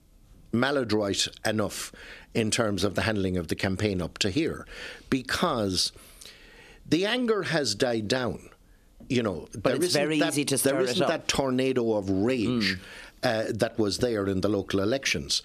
maladroit enough in terms of the handling of the campaign up to here, because the anger has died down, you know, but there, it's isn't very that, easy to stir there isn't it up. that tornado of rage mm. uh, that was there in the local elections.